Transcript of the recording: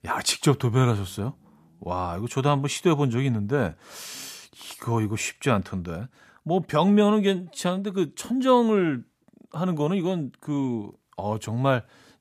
야 직접 도배를 하셨어요 와 이거 저도 한번 시도해본 적이 있는데 그거, 이거, 이거 쉽지 않던데. 뭐, 병명은 괜찮은데, 그, 천정을 하는 거는 이건 그, 어, 정말